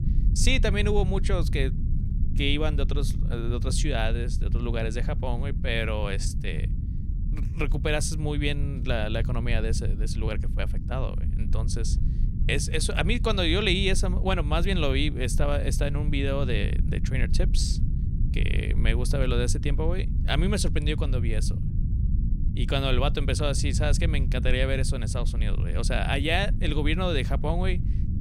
Sí, también hubo muchos que, que iban de, otros, de otras ciudades, de otros lugares de Japón, güey. Pero, este, recuperaste muy bien la, la economía de ese, de ese lugar que fue afectado, güey. Entonces, es, es, a mí, cuando yo leí esa. Bueno, más bien lo vi, estaba está en un video de, de Trainer Tips que me gusta verlo de hace tiempo, güey. A mí me sorprendió cuando vi eso. Wey. Y cuando el vato empezó así, sabes que me encantaría ver eso en Estados Unidos, güey. O sea, allá el gobierno de Japón, güey,